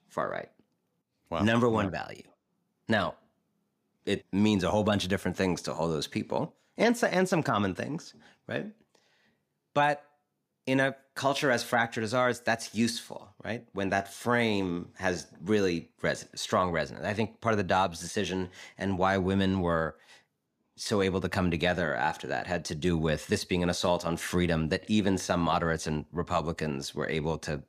far-right wow. number one wow. value now it means a whole bunch of different things to all those people and, and some common things right but in a culture as fractured as ours, that's useful, right? When that frame has really reson- strong resonance. I think part of the Dobbs decision and why women were so able to come together after that had to do with this being an assault on freedom that even some moderates and Republicans were able